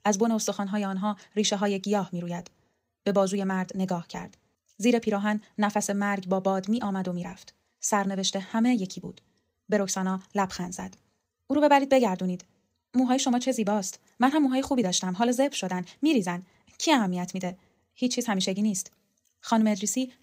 از بن و آنها ریشه های گیاه می روید. به بازوی مرد نگاه کرد. زیر پیراهن نفس مرگ با باد می آمد و می سرنوشت همه یکی بود. به رکسانا لبخند زد. او رو ببرید بگردونید. موهای شما چه زیباست؟ من هم موهای خوبی داشتم. حال زب شدن. میریزن. کی اهمیت میده؟ هیچ چیز همیشگی نیست. خانم ادریسی